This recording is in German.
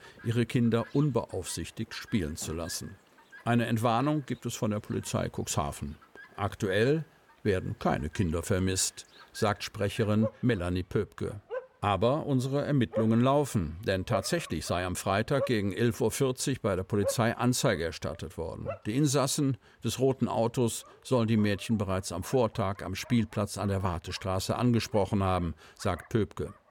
ihre Kinder unbeaufsichtigt spielen zu lassen. Eine Entwarnung gibt es von der Polizei Cuxhaven. Aktuell werden keine Kinder vermisst, sagt Sprecherin Melanie Pöbke. Aber unsere Ermittlungen laufen, denn tatsächlich sei am Freitag gegen 11.40 Uhr bei der Polizei Anzeige erstattet worden. Die Insassen des roten Autos sollen die Mädchen bereits am Vortag am Spielplatz an der Wartestraße angesprochen haben, sagt Pöbke.